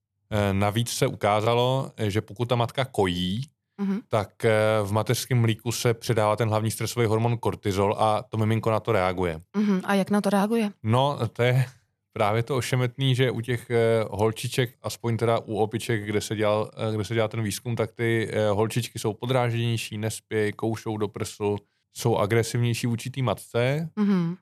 Navíc se ukázalo, že pokud ta matka kojí, uh-huh. tak v mateřském mlíku se předává ten hlavní stresový hormon kortizol a to miminko na to reaguje. Uh-huh. A jak na to reaguje? No, to je právě to ošemetné, že u těch holčiček, aspoň teda u opiček, kde se dělá ten výzkum, tak ty holčičky jsou podráženější, nespějí, koušou do prsu, jsou agresivnější vůči té matce